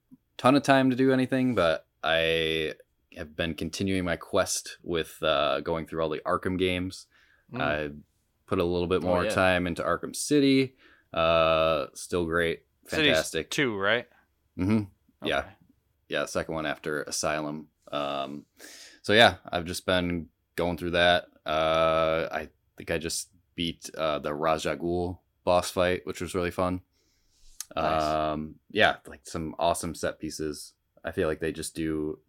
ton of time to do anything. But I have been continuing my quest with uh, going through all the Arkham games. Mm. I put a little bit more oh, yeah. time into arkham city uh still great fantastic City's 2, right mm-hmm yeah okay. yeah second one after asylum um so yeah i've just been going through that uh i think i just beat uh the ras boss fight which was really fun nice. um yeah like some awesome set pieces i feel like they just do